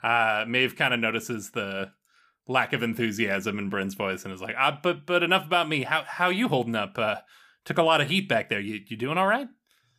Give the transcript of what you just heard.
Uh Mave kinda notices the lack of enthusiasm in Bryn's voice and is like, uh, but but enough about me. How how are you holding up? Uh, took a lot of heat back there. You you doing all right?